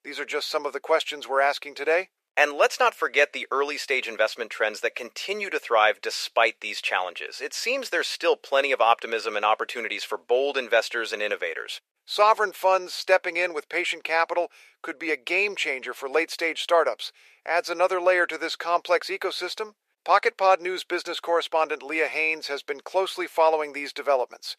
These are just some of the questions we're asking today. And let's not forget the early stage investment trends that continue to thrive despite these challenges. It seems there's still plenty of optimism and opportunities for bold investors and innovators. Sovereign funds stepping in with patient capital could be a game changer for late stage startups, adds another layer to this complex ecosystem. PocketPod News business correspondent Leah Haynes has been closely following these developments.